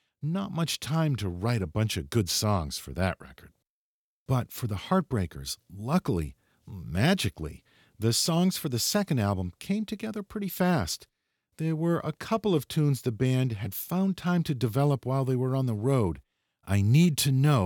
Not much time to write a bunch of good songs for that record. But for the Heartbreakers, luckily, Magically, the songs for the second album came together pretty fast. There were a couple of tunes the band had found time to develop while they were on the road. I Need to